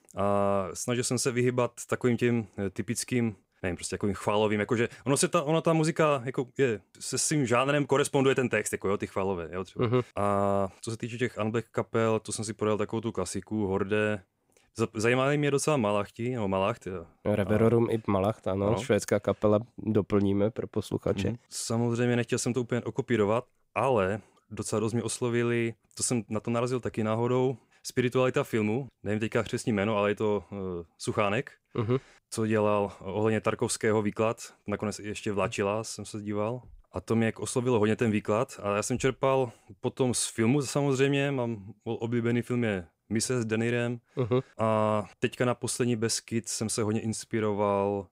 a snažil jsem se vyhybat takovým tím typickým, nevím, prostě takovým chválovým, jakože ona ta, ta muzika jako je, se svým žánrem koresponduje ten text, jako jo, ty chválové, jo, třeba. Mm-hmm. A co se týče těch unblack kapel, to jsem si podal takovou tu klasiku, horde. Zajímá mě docela Malachti, nebo Malacht. Jo. A... Reverorum i Malacht, ano, no. švédská kapela, doplníme pro posluchače. Mm-hmm. Samozřejmě nechtěl jsem to úplně okopírovat, ale docela dost mě oslovili, to jsem na to narazil taky náhodou, spiritualita filmu, nevím teďka chřestní jméno, ale je to uh, Suchánek, uh-huh. co dělal ohledně Tarkovského výklad, nakonec ještě Vlačila jsem se díval a to mě jak oslovilo hodně ten výklad, ale já jsem čerpal potom z filmu samozřejmě, mám oblíbený film je Mise s Denyrem uh-huh. a teďka na poslední Beskyt jsem se hodně inspiroval